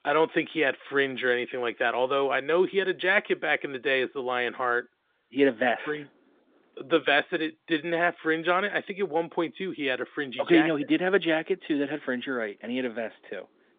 I don't think he had fringe or anything like that. Although I know he had a jacket back in the day as the Lion Heart. He had a vest. The, fring- the vest that it didn't have fringe on it. I think at one point two he had a fringy. you okay. no, he did have a jacket too that had fringe. You're right, and he had a vest too.